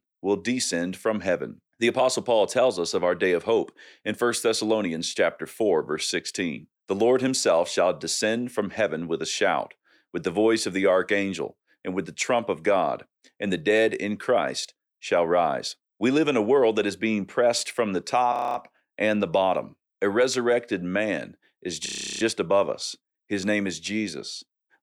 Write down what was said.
will descend from heaven the apostle paul tells us of our day of hope in 1 thessalonians chapter four verse sixteen the lord himself shall descend from heaven with a shout With the voice of the archangel and with the trump of God, and the dead in Christ shall rise. We live in a world that is being pressed from the top and the bottom. A resurrected man is just above us. His name is Jesus.